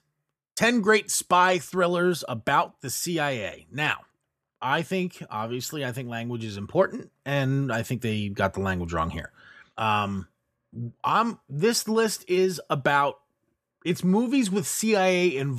Ten great spy thrillers about the CIA. Now, I think obviously, I think language is important, and I think they got the language wrong here. Um, I'm this list is about its movies with CIA